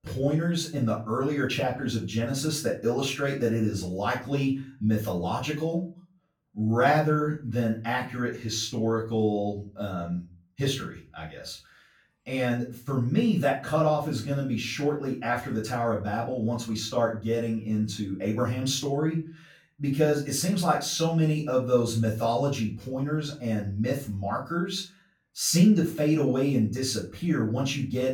pointers in the earlier chapters of Genesis that illustrate that it is likely mythological rather than accurate historical um, history, I guess. And for me, that cutoff is going to be shortly after the Tower of Babel once we start getting into Abraham's story. Because it seems like so many of those mythology pointers and myth markers seem to fade away and disappear once you get